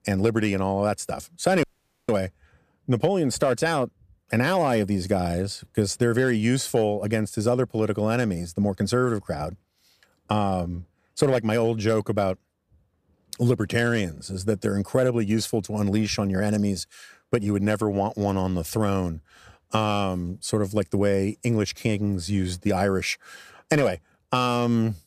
and liberty and all of that stuff so anyway napoleon starts out an ally of these guys because they're very useful against his other political enemies the more conservative crowd um, sort of like my old joke about libertarians is that they're incredibly useful to unleash on your enemies but you would never want one on the throne um, sort of like the way English kings used the Irish. Anyway, um,